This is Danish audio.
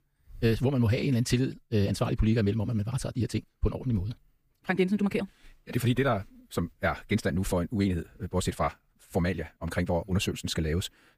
hvor man må have en eller anden tillid, ansvarlig politikere imellem, om at man varetager de her ting på en ordentlig måde. Frank Jensen, du markerer. Ja, det er fordi, det der, som er genstand nu for en uenighed, bortset fra formalia omkring, hvor undersøgelsen skal laves,